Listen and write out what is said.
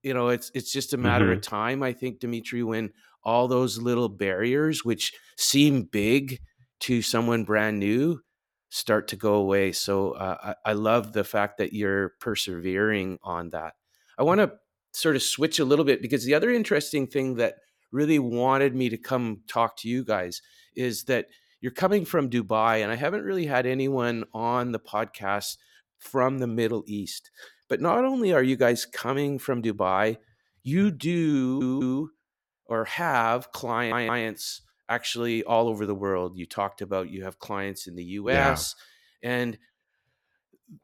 know, it's it's just a matter mm-hmm. of time, I think Dimitri when all those little barriers which seem big to someone brand new Start to go away. So uh, I, I love the fact that you're persevering on that. I want to sort of switch a little bit because the other interesting thing that really wanted me to come talk to you guys is that you're coming from Dubai and I haven't really had anyone on the podcast from the Middle East. But not only are you guys coming from Dubai, you do or have clients actually all over the world. You talked about you have clients in the US. Yeah and